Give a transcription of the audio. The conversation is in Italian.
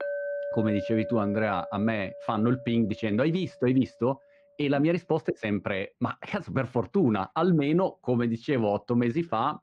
come dicevi tu Andrea, a me fanno il ping dicendo hai visto, hai visto? E la mia risposta è sempre, ma cazzo per fortuna, almeno come dicevo otto mesi fa,